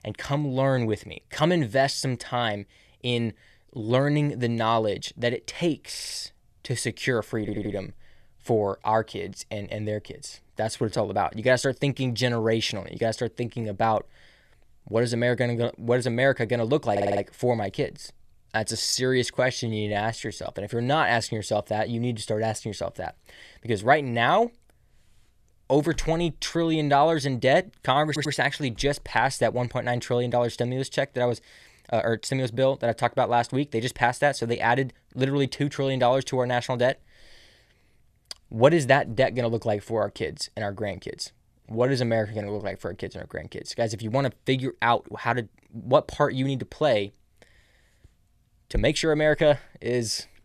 and come learn with me. Come invest some time in learning the knowledge that it takes to secure freedom. For our kids and, and their kids. That's what it's all about. You gotta start thinking generationally. You gotta start thinking about what is, America gonna, what is America gonna look like for my kids? That's a serious question you need to ask yourself. And if you're not asking yourself that, you need to start asking yourself that. Because right now, over $20 trillion in debt, Congress actually just passed that $1.9 trillion stimulus check that I was, uh, or stimulus bill that I talked about last week. They just passed that. So they added literally $2 trillion to our national debt. What is that debt going to look like for our kids and our grandkids? What is America going to look like for our kids and our grandkids? Guys, if you want to figure out how to what part you need to play to make sure America is